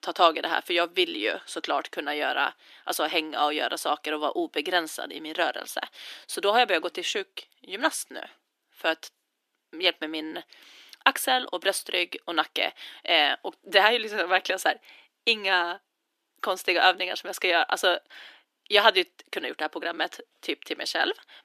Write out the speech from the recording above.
ta tag i det här, för jag vill ju såklart kunna göra, alltså hänga och göra saker och vara obegränsad i min rörelse. Så då har jag börjat gå till sjukgymnast nu, för att hjälpa med min axel och bröstrygg och nacke. Eh, och det här är ju liksom verkligen så här, inga konstiga övningar som jag ska göra, alltså jag hade ju kunnat göra det här programmet typ till mig själv,